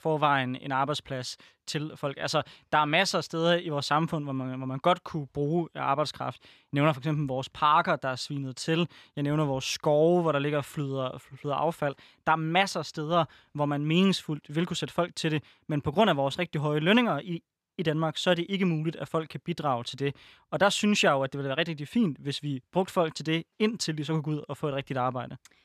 forvejen en arbejdsplads til folk. Altså, der er masser af steder i vores samfund, hvor man, hvor man godt kunne bruge arbejdskraft. Jeg nævner for eksempel vores parker, der er svinet til. Jeg nævner vores skove, hvor der ligger flyder affald. Der er masser af steder, hvor man meningsfuldt vil kunne sætte folk til det, men på grund af vores rigtig høje lønninger i, i Danmark, så er det ikke muligt, at folk kan bidrage til det. Og der synes jeg jo, at det ville være rigtig, rigtig fint, hvis vi brugte folk til det, indtil de så kunne gå ud og få et rigtigt arbejde.